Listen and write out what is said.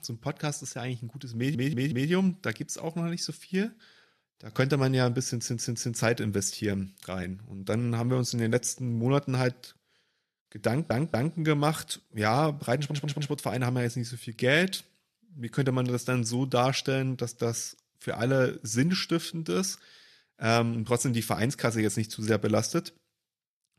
so ein Podcast ist ja eigentlich ein gutes Medium, da gibt es auch noch nicht so viel, da könnte man ja ein bisschen Zeit investieren rein. Und dann haben wir uns in den letzten Monaten halt Gedanken gemacht, ja, Breitensportvereine haben ja jetzt nicht so viel Geld, wie könnte man das dann so darstellen, dass das für alle sinnstiftend ist ähm, trotzdem die Vereinskasse jetzt nicht zu sehr belastet.